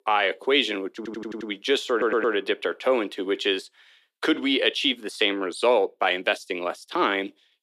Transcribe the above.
eye equation, which we just sort of dipped our toe into, which is, could we achieve the same result by investing less time?